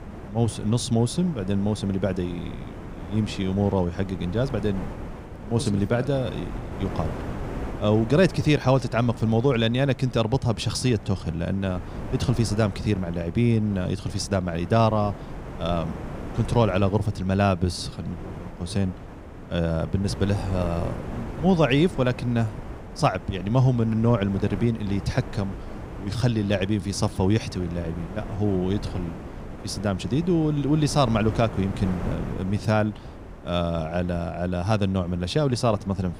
موسم نص موسم بعدين الموسم اللي بعده يمشي اموره ويحقق انجاز بعدين الموسم اللي فعلا. بعده يقال وقريت كثير حاولت اتعمق في الموضوع لاني انا كنت اربطها بشخصيه توخيل لانه يدخل في صدام كثير مع اللاعبين يدخل في صدام مع الاداره كنترول على غرفه الملابس خلينا نقول بين قوسين بالنسبه له مو ضعيف ولكنه صعب يعني ما هو من النوع المدربين اللي يتحكم ويخلي اللاعبين في صفه ويحتوي اللاعبين لا هو يدخل في صدام شديد واللي صار مع لوكاكو يمكن مثال على على هذا النوع من الاشياء واللي صارت مثلا